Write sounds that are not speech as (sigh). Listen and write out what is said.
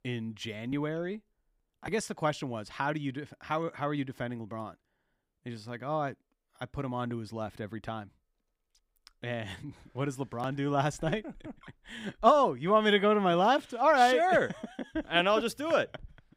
in January. I guess the question was, how do you de- how, how are you defending LeBron? He's just like, oh, I I put him onto his left every time. And what does LeBron do last night? (laughs) (laughs) oh, you want me to go to my left? All right, sure, (laughs) and I'll just do it.